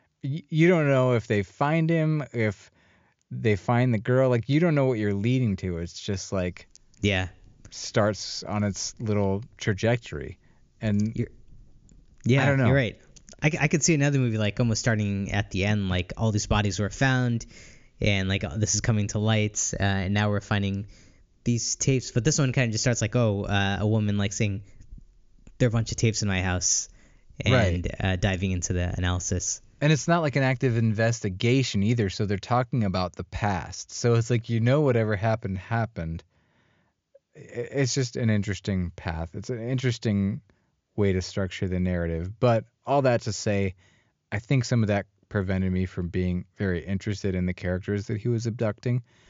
you don't know if they find him, if they find the girl, like you don't know what you're leading to. It's just like, yeah, starts on its little trajectory. And you're, yeah, I don't know. You're right. I could see another movie like almost starting at the end, like all these bodies were found and like this is coming to light. Uh, and now we're finding these tapes. But this one kind of just starts like, oh, uh, a woman like saying, there are a bunch of tapes in my house and right. uh, diving into the analysis. And it's not like an active investigation either. So they're talking about the past. So it's like, you know, whatever happened happened. It's just an interesting path. It's an interesting way to structure the narrative. But all that to say I think some of that prevented me from being very interested in the characters that he was abducting.